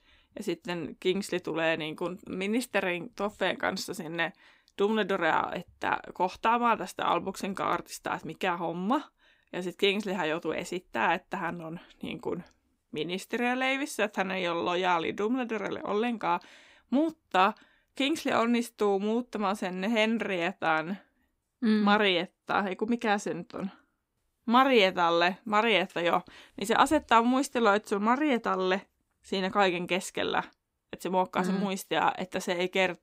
ja sitten Kingsley tulee niin ministerin Toffeen kanssa sinne Dumnedorea, että kohtaamaan tästä Albuksen kaartista, että mikä homma. Ja sitten Kingsleyhän joutuu esittämään, että hän on niin ministeriä leivissä, että hän ei ole lojaali Dumbledorelle ollenkaan. Mutta Kingsley onnistuu muuttamaan sen Henrietan Mariettaan. Mm. Marietta, ei mikä se nyt on. Marietalle, Marietta jo, niin se asettaa muistelua, sun Marietalle siinä kaiken keskellä, että se muokkaa mm. se muistia, että se ei